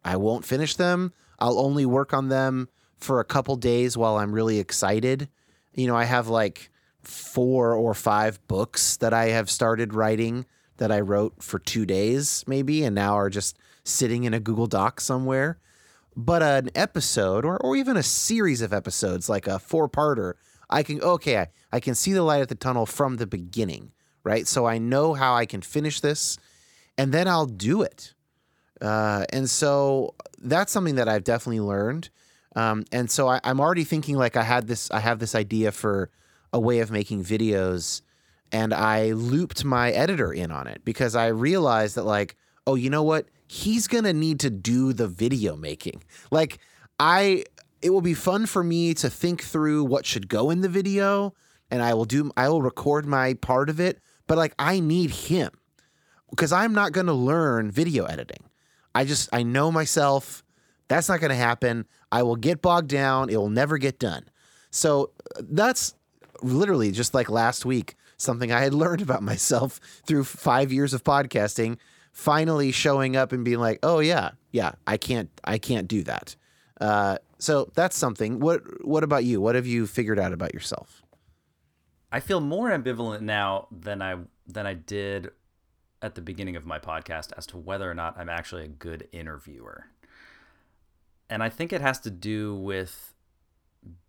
I won't finish them. I'll only work on them for a couple days while I'm really excited. You know, I have like four or five books that I have started writing that I wrote for two days, maybe, and now are just sitting in a Google Doc somewhere. But an episode or, or even a series of episodes, like a four parter, i can okay I, I can see the light at the tunnel from the beginning right so i know how i can finish this and then i'll do it uh, and so that's something that i've definitely learned um, and so I, i'm already thinking like i had this i have this idea for a way of making videos and i looped my editor in on it because i realized that like oh you know what he's gonna need to do the video making like i it will be fun for me to think through what should go in the video and I will do, I will record my part of it. But like, I need him because I'm not going to learn video editing. I just, I know myself. That's not going to happen. I will get bogged down. It will never get done. So that's literally just like last week, something I had learned about myself through five years of podcasting, finally showing up and being like, oh, yeah, yeah, I can't, I can't do that. Uh, so that's something. What, what about you? What have you figured out about yourself? I feel more ambivalent now than I, than I did at the beginning of my podcast as to whether or not I'm actually a good interviewer. And I think it has to do with